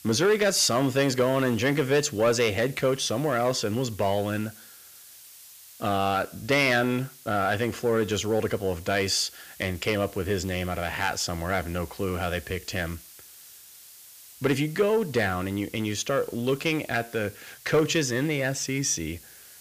Missouri got some things going, and Jinkovitz was a head coach somewhere else and was balling. Uh, Dan, uh, I think Florida just rolled a couple of dice and came up with his name out of a hat somewhere. I have no clue how they picked him. But if you go down and you and you start looking at the coaches in the SEC,